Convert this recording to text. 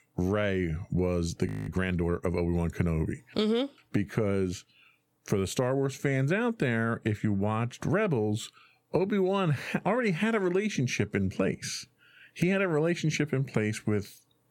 Ray was the granddaughter of Obi Wan Kenobi mm-hmm. because, for the Star Wars fans out there, if you watched Rebels, Obi Wan already had a relationship in place. He had a relationship in place with